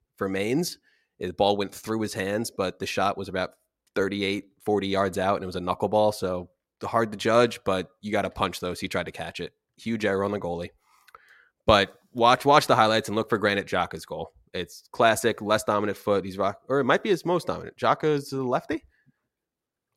for mains the ball went through his hands but the shot was about 38 40 yards out and it was a knuckleball so hard to judge but you got to punch those so he tried to catch it huge error on the goalie but watch, watch the highlights and look for granted Jocka's goal. It's classic, less dominant foot. He's rocked, or it might be his most dominant. Jocka a lefty?